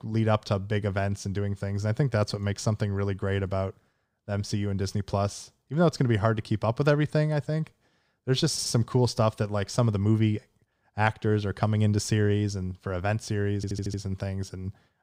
lead up to big events and doing things. And I think that's what makes something really great about the MCU and Disney Plus. Even though it's gonna be hard to keep up with everything, I think. There's just some cool stuff that like some of the movie actors are coming into series and for event series and things and